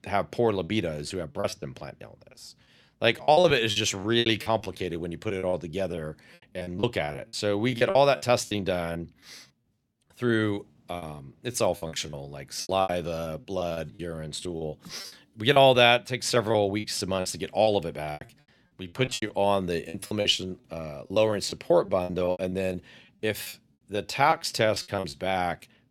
have poor libidos who have breast implant illness like all of it is just really complicated when you put it all together and look at it. So, we get all that testing done through um, it's all functional, like saliva, blood, urine, stool. We get all that, takes several weeks to months to get all of it back. We put you on the inflammation uh, lowering support bundle. And then, if the tax test comes back